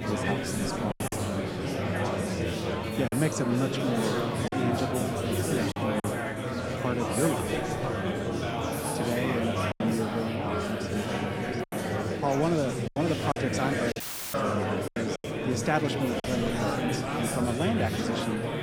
this house and this barn that's now my my office yeah it makes it much more tangible makes it yeah. much more a part of your life today and when you were growing up absolutely absolutely paul one of the one of the projects i'm very of here is the establishment of glenwood gardens and from a land acquisition